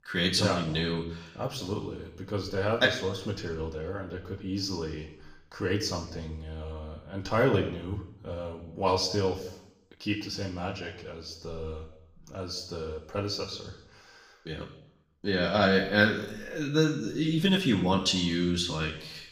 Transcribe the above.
Create something yeah. new. Absolutely, because they have I, the source material there, and they could easily create something uh, entirely new uh, while still f- keep the same magic as the as the predecessor. Yeah. Yeah, I uh, the, the, even if you want to use like